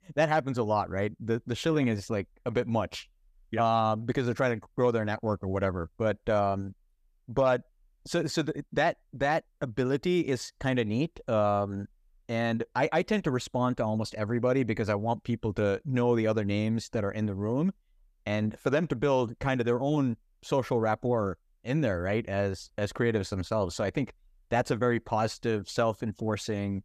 that happens a lot right the the shilling is like a bit much yeah. um uh, because they're trying to grow their network or whatever but um but so so th- that that ability is kind of neat um and I, I tend to respond to almost everybody because I want people to know the other names that are in the room and for them to build kind of their own social rapport in there, right? As as creatives themselves. So I think that's a very positive, self enforcing,